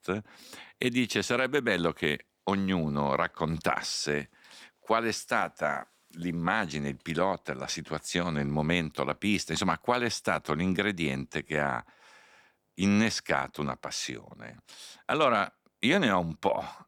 e dice sarebbe bello che ognuno raccontasse qual è stata l'immagine il pilota la situazione il momento la pista insomma qual è stato l'ingrediente che ha innescato una passione allora io ne ho un